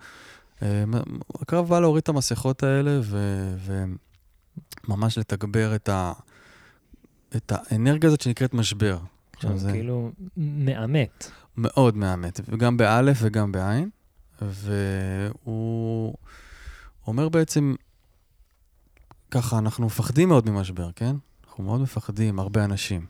הקרב בא להוריד את המסכות האלה וממש ו- לתגבר את, ה- את האנרגיה הזאת שנקראת משבר. זה כאילו, זה. מאמת. מאוד מאמת, גם באלף וגם בעין. והוא אומר בעצם, ככה, אנחנו מפחדים מאוד ממשבר, כן? אנחנו מאוד מפחדים, הרבה אנשים.